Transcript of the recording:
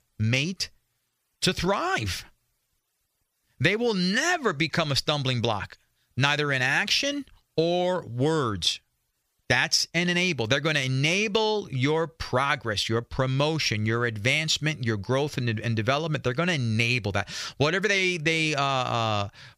to thrive they will never become a stumbling block, neither in action or words. That's an enable. They're going to enable your progress, your promotion, your advancement, your growth and, and development. They're going to enable that. Whatever they they uh, uh